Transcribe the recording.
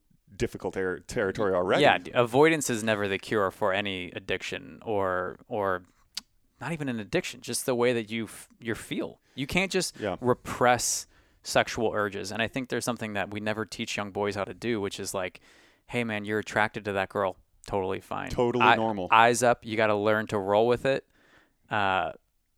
difficult ter- territory already. Yeah, avoidance is never the cure for any addiction, or or not even an addiction. Just the way that you f- you feel. You can't just yeah. repress sexual urges and i think there's something that we never teach young boys how to do which is like hey man you're attracted to that girl totally fine totally I, normal eyes up you got to learn to roll with it